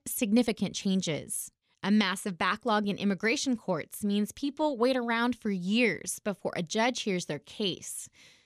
significant changes. A massive backlog in immigration courts means people wait around for years before a judge hears their case.